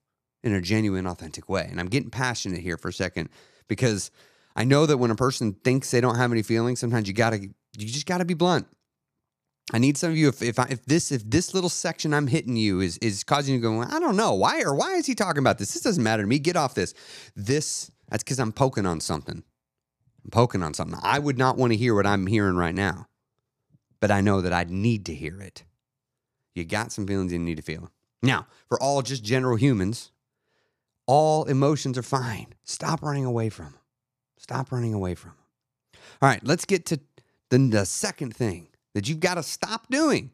in a genuine authentic way and i'm getting passionate here for a second because i know that when a person thinks they don't have any feelings sometimes you gotta you just gotta be blunt i need some of you if if I, if this if this little section i'm hitting you is is causing you to go i don't know why or why is he talking about this this doesn't matter to me get off this this that's because i'm poking on something i'm poking on something i would not want to hear what i'm hearing right now but i know that i'd need to hear it you got some feelings you need to feel now for all just general humans all emotions are fine. Stop running away from them. Stop running away from them. All right, let's get to the, the second thing that you've got to stop doing.